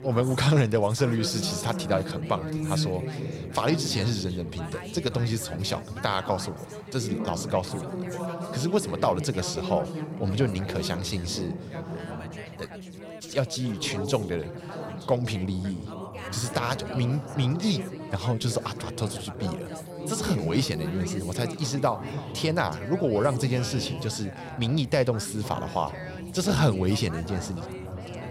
我们吴康仁的王胜律师，其实他提到一个很棒的点，他说：“法律之前是人人平等，这个东西从小大家告诉我们，这是老师告诉我们的。可是为什么到了这个时候，我们就宁可相信是呃，要基于群众的公平利益，就是大家就民民意，然后就是啊，他拖出去毙了，这是很危险的一件事情。我才意识到，天哪、啊！如果我让这件事情就是民意带动司法的话，这是很危险的一件事情。”